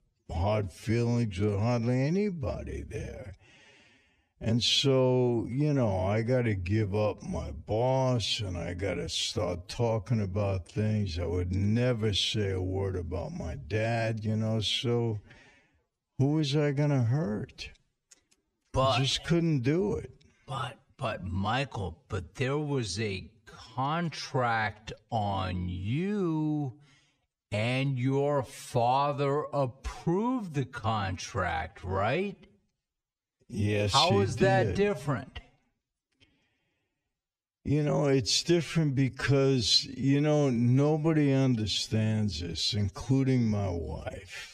hard feelings with hardly anybody there. And so, you know, I got to give up my boss, and I got to start talking about things I would never say a word about my dad. You know, so who was I going to hurt? But, I just couldn't do it. But, but Michael, but there was a contract on you, and your father approved the contract, right? Yes, how is he did. that different you know it's different because you know nobody understands this including my wife